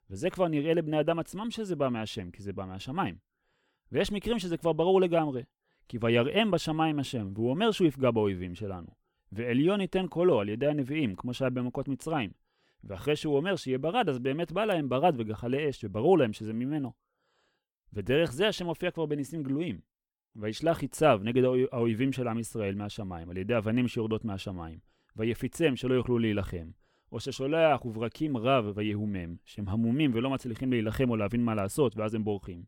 וזה כבר נראה לבני אדם עצמם שזה בא מהשם, כי זה בא מהשמיים. ויש מקרים שזה כבר ברור לגמרי, כי ויראם בשמיים השם, והוא אומר שהוא יפגע באויבים שלנו. ועליון ייתן קולו על ידי הנביאים, כמו שהיה במכות מצרים. ואחרי שהוא אומר שיהיה ברד, אז באמת בא להם ברד וגחלי אש, וברור להם שזה ממנו. ודרך זה השם מופיע כבר בניסים גלויים. וישלח יצב נגד האויבים של עם ישראל מהשמיים, על ידי אבנים שיורדות מהשמיים. ויפיצם שלא יוכלו להילחם. או ששולח וברקים רב ויהומם, שהם המומים ולא מצליחים להילחם או להבין מה לעשות, ואז הם בורחים.